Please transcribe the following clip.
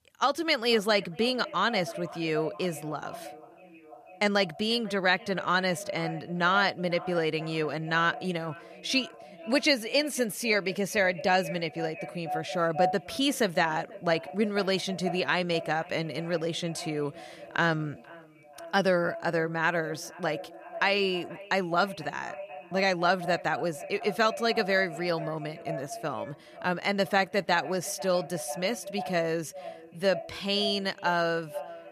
ultimately is like being honest with you is love and like being direct and honest and not manipulating you and not you know she which is insincere because Sarah does manipulate the queen for sure but the piece of that like in relation to the eye makeup and in relation to um other other matters like i i loved that like, I loved that that was, it, it felt like a very real moment in this film. Um, and the fact that that was still dismissed because the pain of